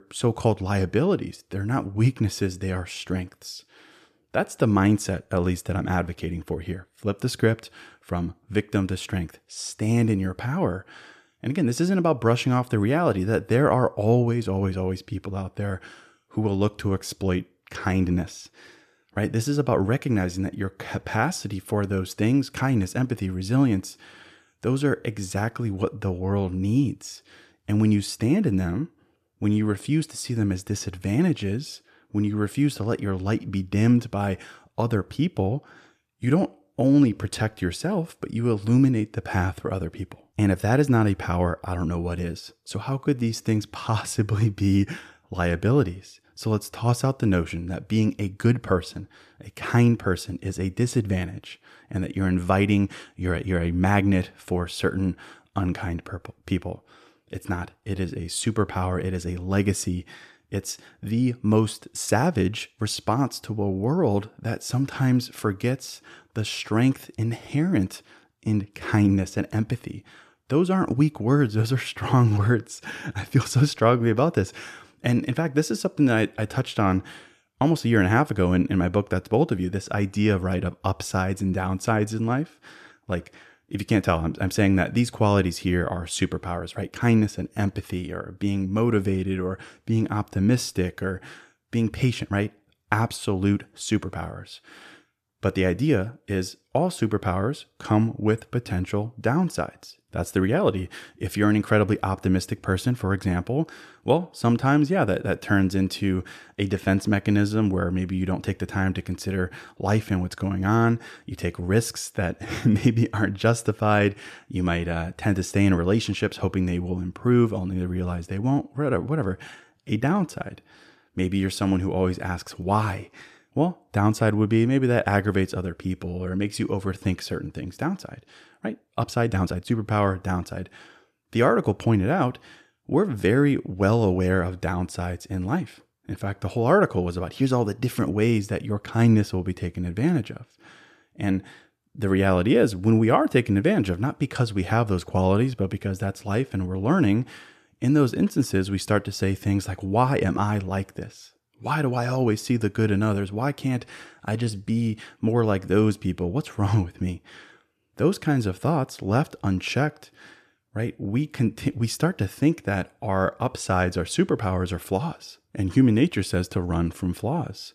so-called liabilities. They're not weaknesses, they are strengths. That's the mindset at least that I'm advocating for here. Flip the script from victim to strength. Stand in your power. And again, this isn't about brushing off the reality that there are always always always people out there who will look to exploit kindness. Right this is about recognizing that your capacity for those things kindness empathy resilience those are exactly what the world needs and when you stand in them when you refuse to see them as disadvantages when you refuse to let your light be dimmed by other people you don't only protect yourself but you illuminate the path for other people and if that is not a power I don't know what is so how could these things possibly be liabilities. So let's toss out the notion that being a good person, a kind person is a disadvantage and that you're inviting you're a, you're a magnet for certain unkind purple people. It's not it is a superpower, it is a legacy. It's the most savage response to a world that sometimes forgets the strength inherent in kindness and empathy. Those aren't weak words, those are strong words. I feel so strongly about this. And in fact, this is something that I, I touched on almost a year and a half ago in, in my book, That's Both of You, this idea, right, of upsides and downsides in life. Like, if you can't tell, I'm, I'm saying that these qualities here are superpowers, right? Kindness and empathy, or being motivated, or being optimistic, or being patient, right? Absolute superpowers. But the idea is all superpowers come with potential downsides. That's the reality. If you're an incredibly optimistic person, for example, well, sometimes, yeah, that, that turns into a defense mechanism where maybe you don't take the time to consider life and what's going on. You take risks that maybe aren't justified. You might uh, tend to stay in relationships hoping they will improve, only to realize they won't, whatever, whatever. a downside. Maybe you're someone who always asks why. Well, downside would be maybe that aggravates other people or it makes you overthink certain things. Downside, right? Upside, downside, superpower, downside. The article pointed out we're very well aware of downsides in life. In fact, the whole article was about here's all the different ways that your kindness will be taken advantage of. And the reality is, when we are taken advantage of, not because we have those qualities, but because that's life and we're learning, in those instances, we start to say things like, why am I like this? Why do I always see the good in others? Why can't I just be more like those people? What's wrong with me? Those kinds of thoughts, left unchecked, right? We cont- we start to think that our upsides, our superpowers, are flaws. And human nature says to run from flaws.